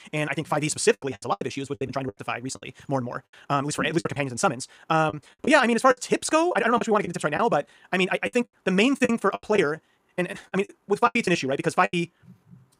And I think 5e specifically has a lot of issues which they've been trying to rectify recently more and more, um, at least for, at least for companions and summons. Um, but yeah, I mean, as far as tips go, I, I don't know how much we want to get into tips right now, but I mean, I, I think the main thing for a player. And, and I mean, with five e, it's an issue, right? Because five e, I,